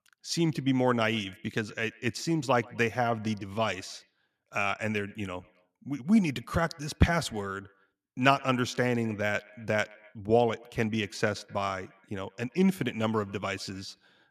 seem to be more naive because it, it seems like they have the device uh and they're you know we, we need to crack this password not understanding that that wallet can be accessed by you know an infinite number of devices